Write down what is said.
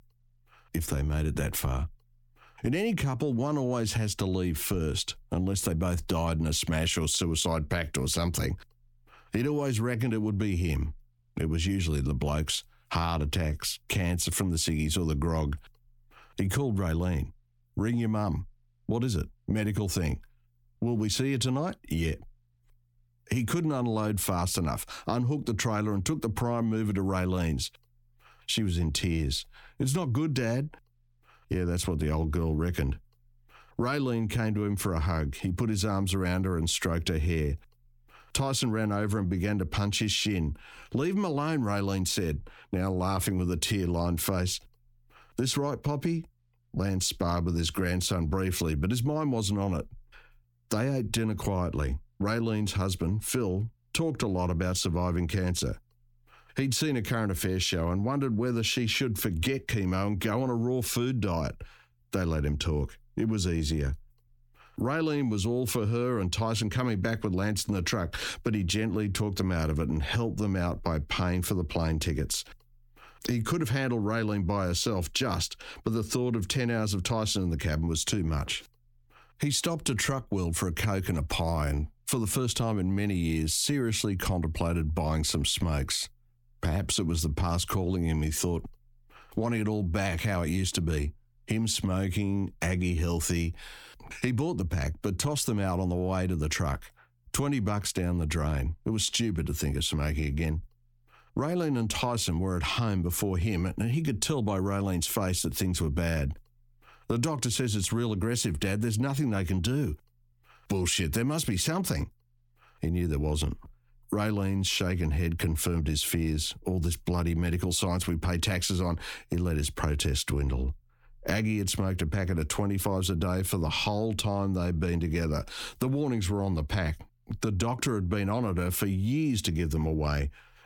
if they made it that far. In any couple, one always has to leave first, unless they both died in a smash or suicide pact or something. He'd always reckoned it would be him. It was usually the blokes' heart attacks, cancer from the ciggies or the grog. He called Raylene. Ring your mum. What is it? Medical thing? Will we see you tonight? Yet. Yeah. He couldn't unload fast enough. Unhooked the trailer and took the prime mover to Raylene's. She was in tears. It's not good, Dad. Yeah, that's what the old girl reckoned. Raylene came to him for a hug. He put his arms around her and stroked her hair. Tyson ran over and began to punch his shin. Leave him alone, Raylene said, now laughing with a tear lined face. This right, Poppy? Lance sparred with his grandson briefly, but his mind wasn't on it. They ate dinner quietly. Raylene's husband, Phil, talked a lot about surviving cancer. He'd seen a current affairs show and wondered whether she should forget chemo and go on a raw food diet. They let him talk. It was easier. Raylene was all for her and Tyson coming back with Lance in the truck, but he gently talked them out of it and helped them out by paying for the plane tickets. He could have handled Raylene by herself just, but the thought of ten hours of Tyson in the cabin was too much. He stopped a truck wheel for a coke and a pie and, for the first time in many years, seriously contemplated buying some smokes. Perhaps it was the past calling him, he thought. Wanting it all back how it used to be. Him smoking, Aggie healthy. He bought the pack, but tossed them out on the way to the truck. Twenty bucks down the drain. It was stupid to think of smoking again. Raylene and Tyson were at home before him, and he could tell by Raylene's face that things were bad. The doctor says it's real aggressive, Dad. There's nothing they can do. Bullshit, there must be something. He knew there wasn't. Raylene's shaken head confirmed his fears. All this bloody medical science we pay taxes on. He let his protest dwindle. Aggie had smoked a packet of 25s a day for the whole time they'd been together. The warnings were on the pack. The doctor had been honoured her for years to give them away.